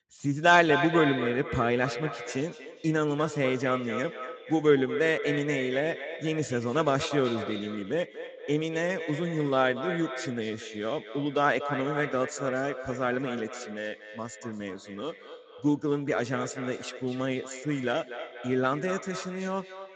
Sizlerle bu bölümleri paylaşmak için inanılmaz heyecanlıyım. Bu bölümde Emine ile yeni sezona başlıyoruz dediğim gibi. Emine uzun yıllardır yurt dışında yaşıyor. Uludağ Ekonomi ve Galatasaray Pazarlama İletişimi Master mezunu. Google'ın bir ajansında iş bulmasıyla İrlanda'ya taşınıyor.